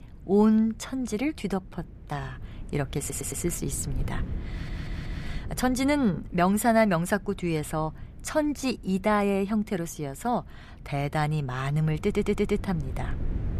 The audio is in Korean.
온 천지를 뒤덮었다. 이렇게 쓸수 있습니다. 천지는 명사나 명사구 뒤에서 천지이다의 형태로 쓰여서 대단히 많음을 뜻합니다.